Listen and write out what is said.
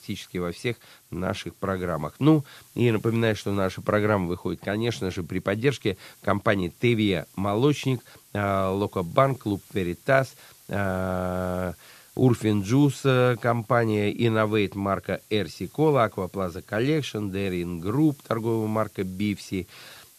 во всех наших программах. Ну, и напоминаю, что наша программа выходит, конечно же, при поддержке компании ТВ «Молочник», «Локобанк», «Клуб Веритас», «Урфин компания, «Инновейт» марка «Эрси Кола», «Акваплаза Коллекшн», «Дерин Групп» торговая марка «Бифси»,